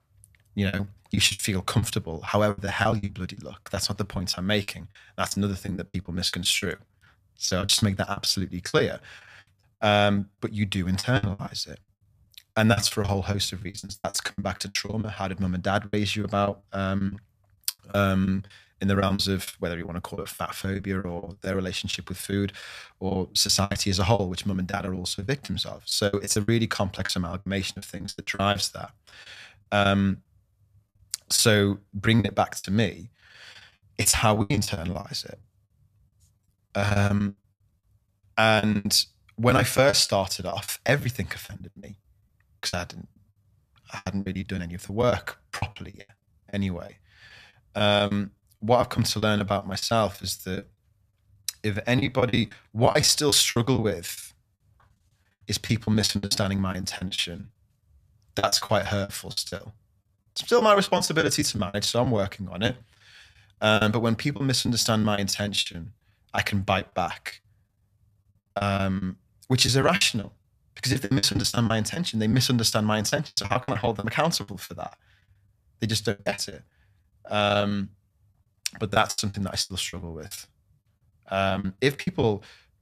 you know, you should feel comfortable, however the hell you bloody look. That's not the point I'm making. That's another thing that people misconstrue. So I'll just make that absolutely clear. Um, but you do internalize it. And that's for a whole host of reasons. That's coming back to trauma. How did mum and dad raise you about? Um, um, in the realms of whether you want to call it fat phobia or their relationship with food or society as a whole, which mum and dad are also victims of. So it's a really complex amalgamation of things that drives that. Um, so bringing it back to me, it's how we internalize it. Um, and when I first started off, everything offended me because I hadn't I hadn't really done any of the work properly yet, anyway. Um, what I've come to learn about myself is that if anybody what I still struggle with is people misunderstanding my intention. That's quite hurtful still. It's still my responsibility to manage so I'm working on it. Um but when people misunderstand my intention, I can bite back. Um which is irrational because if they misunderstand my intention, they misunderstand my intention, so how can I hold them accountable for that? They just don't get it. Um but that's something that I still struggle with. Um, if people,